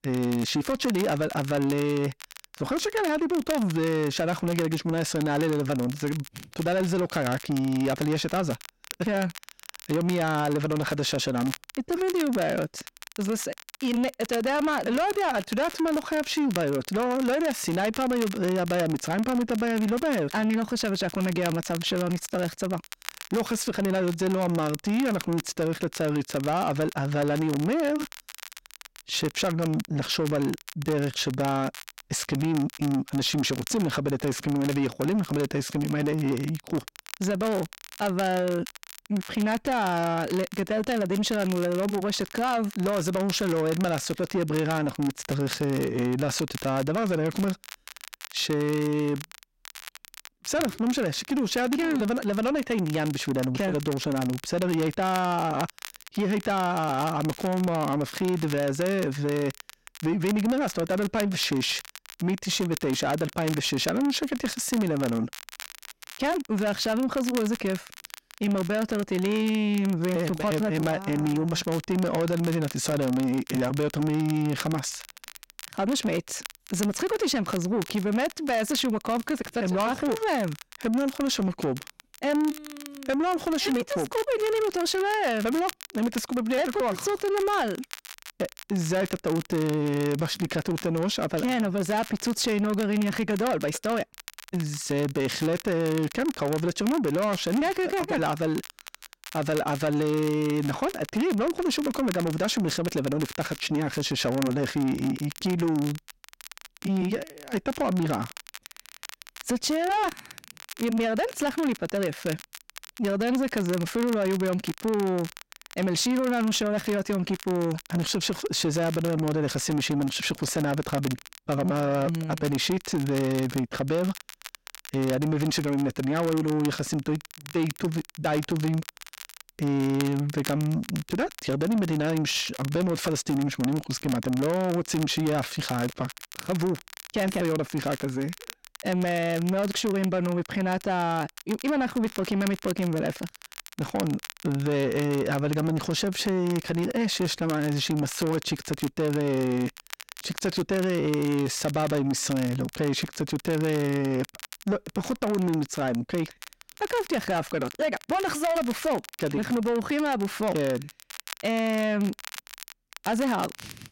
שלי, אבל, אבל, זוכר שכן היה דיבור טוב, שאנחנו נגיד לגיל 18 נעלה ללבנון, זה, תודה לאל זה לא קרה, כי... אבל יש את עזה. כן. Yeah. היום היא הלבנון החדשה שלנו. תמיד יהיו בעיות. אז אתה יודע מה, לא יודע, את יודעת מה, לא חייב שיהיו בעיות. לא יודע, סיני פעם הייתה בעיה, מצרים פעם הייתה בעיה, והיא לא בעיה. אני לא חושבת שאנחנו נגיע למצב שלא נצטרך צבא. לא, חס וחלילה, את זה לא אמרתי, אנחנו נצטרך לצערי צבא, אבל אני אומר שאפשר גם לחשוב על דרך שבה הסכמים עם אנשים שרוצים, נכבד את ההסכמים האלה ויכולים, נכבד את ההסכמים האלה יקרו. זה ברור, אבל... מבחינת ה... לגדל את הילדים שלנו ללא מורשת קרב. לא, זה ברור שלא, אין מה לעשות, לא תהיה ברירה, אנחנו נצטרך אה, אה, לעשות את הדבר הזה, אני רק אומר, ש... בסדר, לא משנה, שכאילו, שהיה כן. דבר, לבנ... לבנ... לבנון הייתה עניין בשבילנו, כן. בשביל הדור שלנו, בסדר? היא הייתה... היא הייתה המקום המפחיד וזה, ו... והיא נגמרה, זאת אומרת, עד 2006, מ-99 עד 2006, היה לנו שקט יחסי מלבנון. כן, ועכשיו הם חזרו, איזה כיף. עם הרבה יותר טילים, ועם סומכות רדולה. הם יהיו משמעותיים מאוד על מדינת ישראל היום, הרבה יותר מחמאס. חד משמעית. זה מצחיק אותי שהם חזרו, כי באמת באיזשהו מקום כזה קצת שלח איכות בהם. הם לא הלכו לשם מקום. הם הם לא הלכו לשם מקום. הם התעסקו בעניינים יותר שלהם, הם לא, הם התעסקו בבניית הכוח. הם פוצצו את הנמל. זה הייתה טעות, מה שנקרא טעות אנוש. אבל... כן, אבל זה היה פיצוץ שאינו הגרעיני הכי גדול בהיסטוריה. זה בהחלט, כן, קרוב לצ'רנוביל, לא השני. כן, כן, כן. אבל נכון, תראי, הם לא הלכו לשום מקום, וגם העובדה שמלחמת לבנון נפתחת שנייה אחרי ששרון הולך, היא כאילו, היא הייתה פה אמירה. זאת שאלה. מירדן הצלחנו להיפטר יפה. ירדן זה כזה, הם אפילו לא היו ביום כיפור, הם הלשילו לנו שהולך להיות יום כיפור. אני חושב שזה היה בנוי מאוד על יחסים אישיים, אני חושב שחוסיין אהב אתך ברמה הבין אישית והתחבר. Uh, אני מבין שגם עם נתניהו היו לו יחסים די, די טובים. די טובים. Uh, וגם, את יודעת, ירדנים מדינאים, הרבה ש... מאוד פלסטינים, 80% כמעט, הם לא רוצים שיהיה הפיכה, הם כבר חוו. כן, סיון כן. הפיכה כזה. הם uh, מאוד קשורים בנו מבחינת ה... אם אנחנו מתפרקים, הם מתפרקים, ולהפך. נכון, ו, uh, אבל גם אני חושב שכנראה שיש להם איזושהי מסורת שהיא קצת יותר uh, שהיא קצת יותר uh, סבבה עם ישראל, אוקיי? שהיא קצת יותר... Uh, פחות טעון ממצרים, אוקיי? עקבתי אחרי ההפגנות. רגע, בוא נחזור לבופור. אנחנו ברוכים מהבופור. כן. אז זה הר.